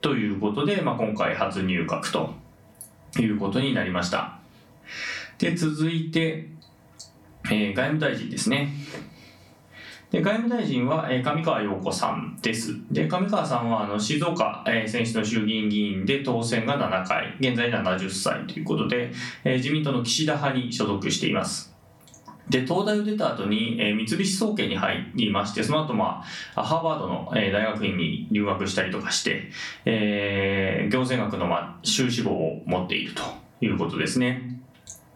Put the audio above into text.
ということで、まあ、今回初入閣ということになりました。で、続いて、えー、外務大臣ですね。で外務大臣は、えー、上川陽子さんです。で上川さんはあの静岡選手、えー、の衆議院議員で当選が7回、現在70歳ということで、えー、自民党の岸田派に所属しています。で、東大を出た後に、えー、三菱総研に入りまして、その後、まあ、ハーバードの大学院に留学したりとかして、えー、行政学の、まあ、修士号を持っているということですね。